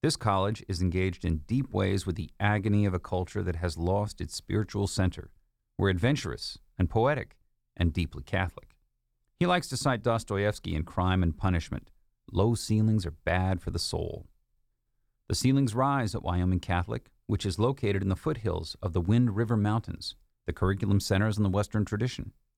This college is engaged in deep ways with the agony of a culture that has lost its spiritual center. We're adventurous and poetic and deeply Catholic. He likes to cite Dostoevsky in Crime and Punishment. Low ceilings are bad for the soul. The ceilings rise at Wyoming Catholic, which is located in the foothills of the Wind River Mountains. The curriculum centers on the Western tradition.